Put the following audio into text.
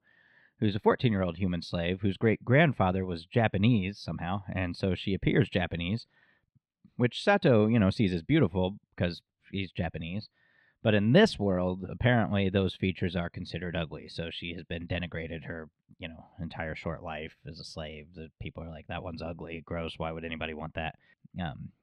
who's a fourteen-year-old human slave whose great grandfather was Japanese somehow, and so she appears Japanese, which Sato, you know, sees as beautiful because he's Japanese but in this world apparently those features are considered ugly so she has been denigrated her you know entire short life as a slave the people are like that one's ugly gross why would anybody want that um,